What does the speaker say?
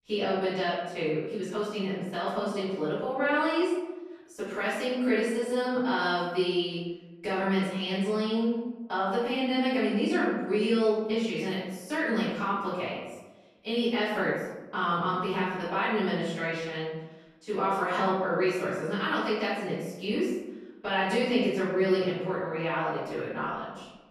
he opened up to he was hosting himself hosting political rallies suppressing criticism of the government's handling of the pandemic i mean these are real issues and it certainly complicates any efforts um, on behalf of the biden administration to offer help or resources now i don't think that's an excuse but I do think it's a really important reality to acknowledge.